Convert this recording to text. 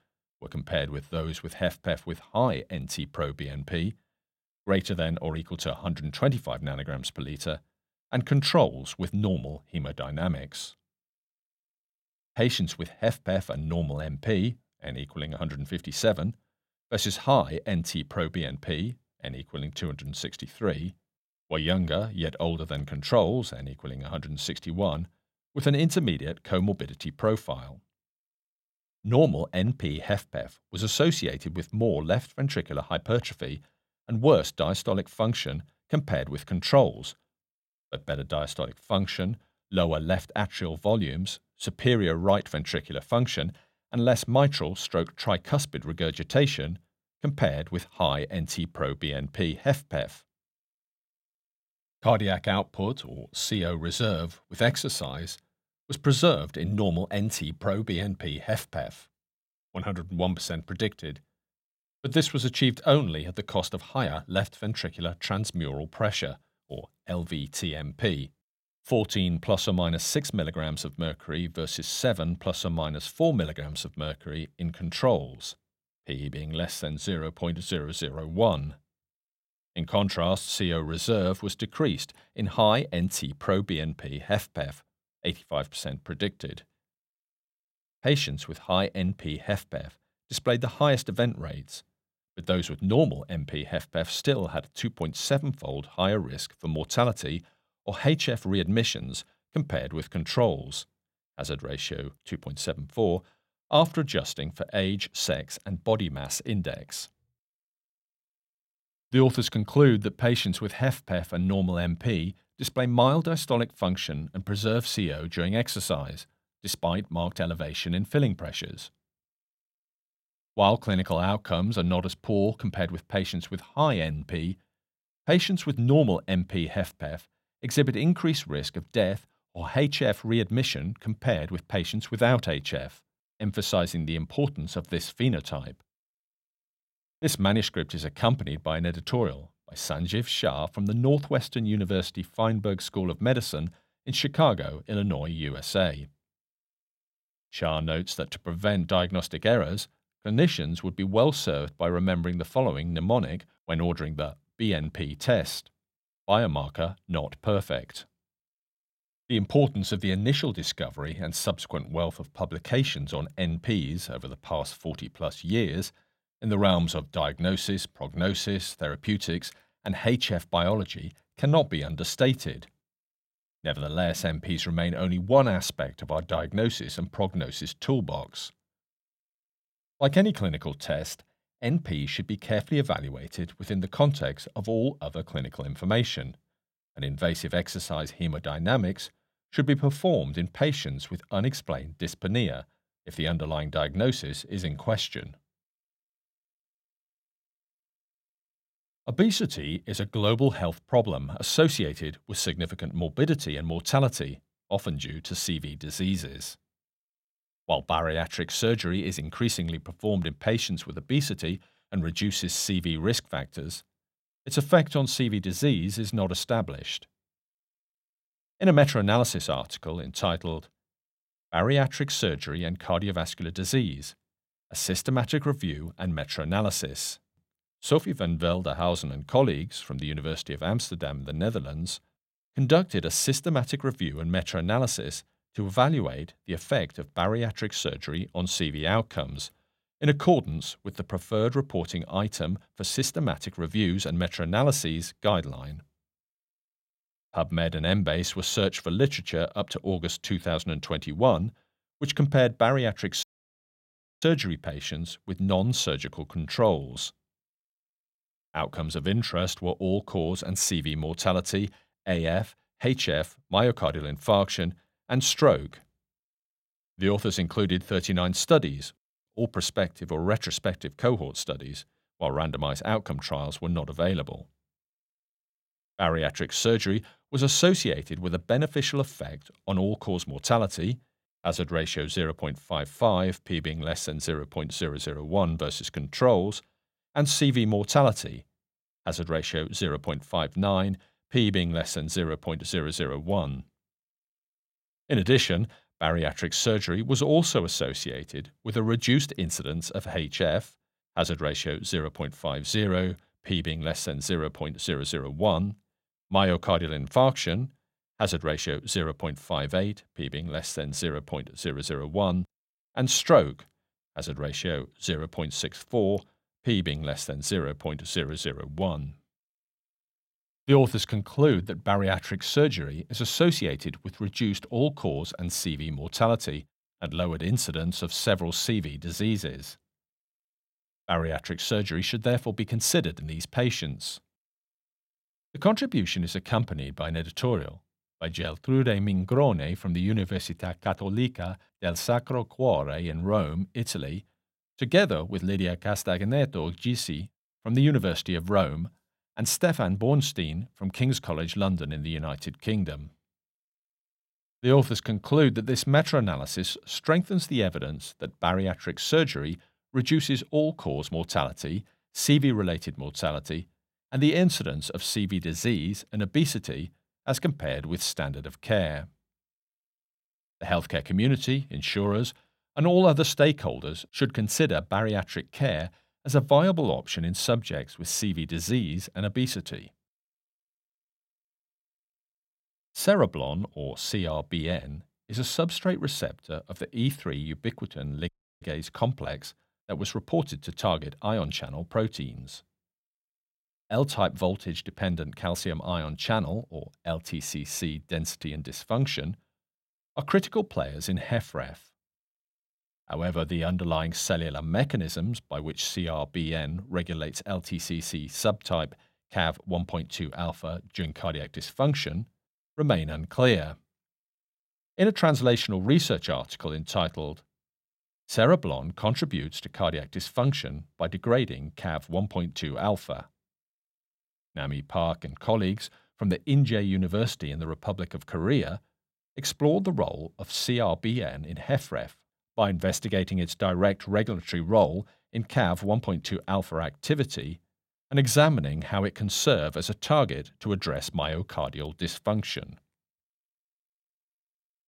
were compared with those with HEFPEF with high NT-proBNP, greater than or equal to 125 nanograms per litre, and controls with normal hemodynamics. Patients with HFpEF and normal MP, n equaling 157, versus high NT-proBNP, n equaling 263, were younger yet older than controls, n equaling 161, with an intermediate comorbidity profile. Normal NP HFpEF was associated with more left ventricular hypertrophy and worse diastolic function compared with controls. But better diastolic function, lower left atrial volumes, superior right ventricular function, and less mitral stroke tricuspid regurgitation compared with high nt probnp hef Cardiac output, or CO-reserve, with exercise, was preserved in normal nt probnp hef 101% predicted, but this was achieved only at the cost of higher left ventricular transmural pressure or LVTMP 14 plus or minus 6 mg of mercury versus 7 plus or minus 4 mg of mercury in controls p being less than 0.001 in contrast CO reserve was decreased in high NT-proBNP hefPEF, 85% predicted patients with high NP hefPEF displayed the highest event rates those with normal MP HEFPEF still had a 2.7 fold higher risk for mortality or HF readmissions compared with controls, hazard ratio 2.74, after adjusting for age, sex, and body mass index. The authors conclude that patients with HEFPEF and normal MP display mild diastolic function and preserve CO during exercise, despite marked elevation in filling pressures. While clinical outcomes are not as poor compared with patients with high NP, patients with normal NP heppath exhibit increased risk of death or HF readmission compared with patients without HF, emphasizing the importance of this phenotype. This manuscript is accompanied by an editorial by Sanjeev Shah from the Northwestern University Feinberg School of Medicine in Chicago, Illinois, USA. Shah notes that to prevent diagnostic errors, Clinicians would be well served by remembering the following mnemonic when ordering the BNP test Biomarker Not Perfect. The importance of the initial discovery and subsequent wealth of publications on NPs over the past 40 plus years in the realms of diagnosis, prognosis, therapeutics, and HF biology cannot be understated. Nevertheless, NPs remain only one aspect of our diagnosis and prognosis toolbox. Like any clinical test, NP should be carefully evaluated within the context of all other clinical information, and invasive exercise hemodynamics should be performed in patients with unexplained dyspnea if the underlying diagnosis is in question. Obesity is a global health problem associated with significant morbidity and mortality, often due to CV diseases. While bariatric surgery is increasingly performed in patients with obesity and reduces CV risk factors, its effect on CV disease is not established. In a meta-analysis article entitled Bariatric Surgery and Cardiovascular Disease: A Systematic Review and Meta-analysis, Sophie van Veldehausen and colleagues from the University of Amsterdam in the Netherlands conducted a systematic review and meta-analysis to evaluate the effect of bariatric surgery on CV outcomes, in accordance with the preferred reporting item for systematic reviews and meta analyses guideline, PubMed and Embase were searched for literature up to August 2021, which compared bariatric surgery patients with non surgical controls. Outcomes of interest were all cause and CV mortality, AF, HF, myocardial infarction, and stroke. The authors included 39 studies, all prospective or retrospective cohort studies, while randomized outcome trials were not available. Bariatric surgery was associated with a beneficial effect on all cause mortality, hazard ratio 0.55, p being less than 0.001, versus controls, and CV mortality, hazard ratio 0.59, p being less than 0.001. In addition, bariatric surgery was also associated with a reduced incidence of hf hazard ratio 0.50 p being less than 0.001 myocardial infarction hazard ratio 0.58 p being less than 0.001 and stroke hazard ratio 0.64 p being less than 0.001 the authors conclude that bariatric surgery is associated with reduced all cause and CV mortality and lowered incidence of several CV diseases. Bariatric surgery should therefore be considered in these patients. The contribution is accompanied by an editorial by Geltrude Mingrone from the Università Cattolica del Sacro Cuore in Rome, Italy, together with Lydia Castagneto Gisi from the University of Rome. And Stefan Bornstein from King's College London in the United Kingdom. The authors conclude that this meta analysis strengthens the evidence that bariatric surgery reduces all cause mortality, CV related mortality, and the incidence of CV disease and obesity as compared with standard of care. The healthcare community, insurers, and all other stakeholders should consider bariatric care. As a viable option in subjects with CV disease and obesity, Cereblon or CRBN is a substrate receptor of the E3 ubiquitin ligase complex that was reported to target ion channel proteins. L-type voltage-dependent calcium ion channel or LTCC density and dysfunction are critical players in HEF-REF. However, the underlying cellular mechanisms by which CRBN regulates LTCC subtype CAV1.2 alpha during cardiac dysfunction remain unclear. In a translational research article entitled, Cereblon contributes to cardiac dysfunction by degrading CAV1.2 alpha, Nami Park and colleagues from the Inje University in the Republic of Korea explored the role of CRBN in HEFREF. By investigating its direct regulatory role in CAV 1.2 alpha activity and examining how it can serve as a target to address myocardial dysfunction.